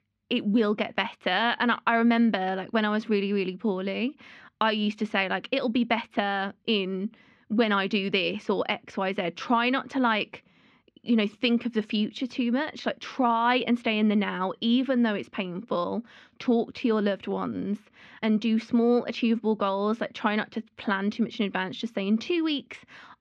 it will get better. And I, I remember like when I was really, really poorly, I used to say, like, it'll be better in when I do this or XYZ. Try not to like. You know, think of the future too much, like try and stay in the now, even though it's painful. Talk to your loved ones and do small, achievable goals. Like, try not to plan too much in advance. Just say, in two weeks,